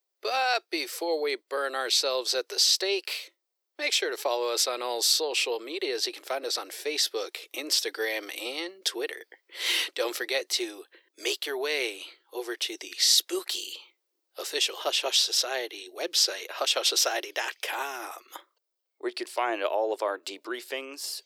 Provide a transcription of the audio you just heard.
But before we burn ourselves at the stake, make sure to follow us on all social medias. You can find us on Facebook, Instagram, and Twitter. Don't forget to make your way over to the spooky. Official Hush Hush Society website, hushhushsociety.com, where you can find all of our debriefings,